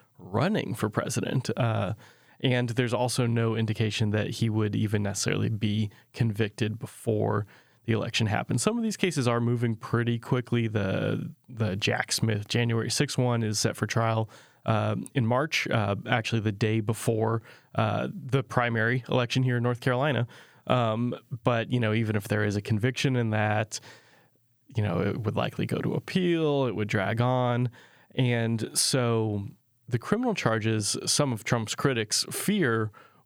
Running for president, uh, and there's also no indication that he would even necessarily be convicted before the election happens. Some of these cases are moving pretty quickly. The the Jack Smith January 6th one is set for trial uh, in March, uh, actually the day before uh, the primary election here in North Carolina. Um, but you know, even if there is a conviction in that, you know, it would likely go to appeal. It would drag on, and so. The criminal charges, some of Trump's critics fear,